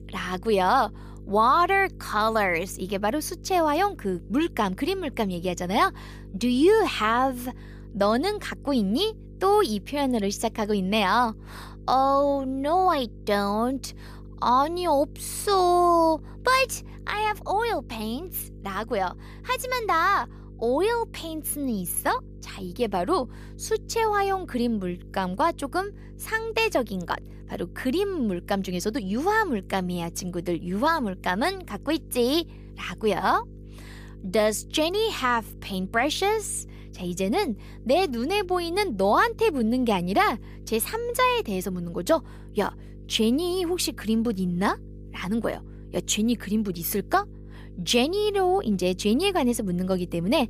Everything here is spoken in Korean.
라고요. watercolors. 이게 바로 수채화용 그 물감, 그림물감 얘기하잖아요. Do you have, 너는 갖고 있니? 또이 표현으로 시작하고 있네요. Oh, no, I don't. 아니, 없어. But I have oil paints. 라고요. 하지만 다 oil paints는 있어? 자, 이게 바로 수채화용 그림 물감과 조금 상대적인 것. 바로 그림 물감 중에서도 유화 물감이야, 친구들. 유화 물감은 갖고 있지. 라고요. Does Jenny have paintbrushes? 자 이제는 내 눈에 보이는 너한테 묻는 게 아니라 제 3자에 대해서 묻는 거죠. 야, Jenny 혹시 그림붓 있나? 라는 거예요. 야, Jenny 그림붓 있을까? Jenny로 이제 Jenny에 관해서 묻는 거기 때문에